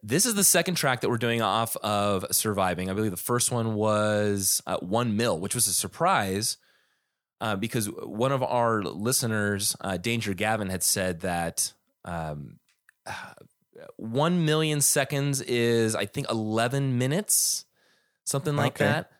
this is the second track that we're doing off of Surviving. I believe the first one was uh, One Mill, which was a surprise uh, because one of our listeners, uh, Danger Gavin, had said that um, uh, one million seconds is, I think, 11 minutes something like okay. that